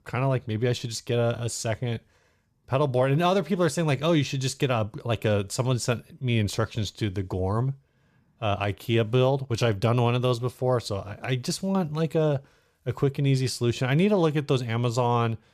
kind of like, Maybe I should just get a, a second. Pedal board and other people are saying like, oh, you should just get a like a. Someone sent me instructions to the Gorm uh, IKEA build, which I've done one of those before. So I, I just want like a, a quick and easy solution. I need to look at those Amazon